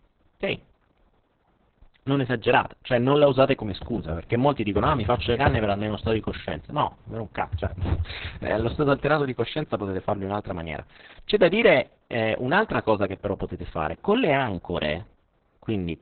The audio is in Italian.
Sì okay. Non esagerate, cioè non la usate come scusa, perché molti dicono, ah, mi faccio le canne per andare in uno stato di coscienza. No, non cazzo, cioè, lo stato alterato di coscienza potete farlo in un'altra maniera. C'è da dire eh, un'altra cosa che però potete fare. Con le ancore, quindi